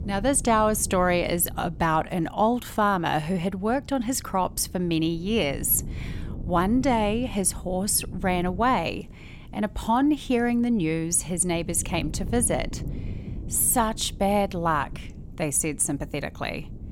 Now, this Taoist story is about an old farmer who had worked on his crops for many years. One day his horse ran away, and upon hearing the news, his neighbors came to visit. Such bad luck, they said sympathetically.